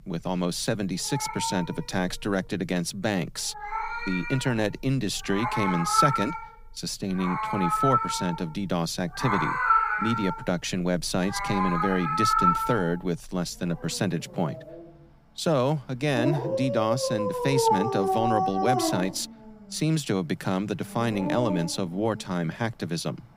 with almost 76% of attacks directed against banks. The Internet industry came in second, sustaining 24% of DDoS activity. Media production websites came in a very distant third, with less than a percentage point. So, again, DDoS and defacement of vulnerable websites seems to have become the defining elements of wartime hacktivism.